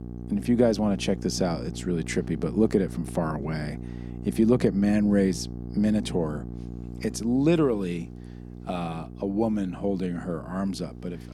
And if you guys want to check this out, it's really trippy, but look at it from far away. If you look at Man Ray's Minotaur, it's literally uh, a woman holding her arms up. But if